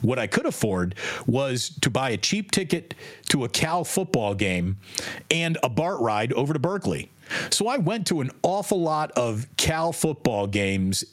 What I could afford was to buy a cheap ticket to a Cal football game and a Bart ride over to Berkeley. So I went to an awful lot of Cal football games